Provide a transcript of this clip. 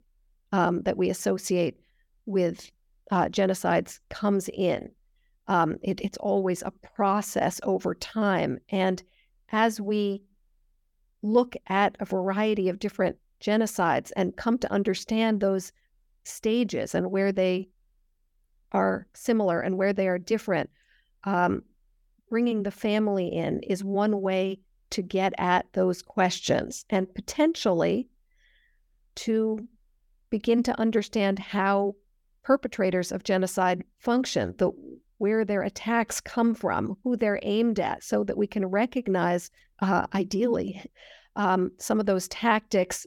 um, that we associate with uh, genocides comes in. Um, it, it's always a process over time. And as we look at a variety of different genocides and come to understand those stages and where they are similar and where they are different. Um, bringing the family in is one way to get at those questions and potentially to begin to understand how perpetrators of genocide function, the where their attacks come from, who they're aimed at, so that we can recognize uh, ideally um, some of those tactics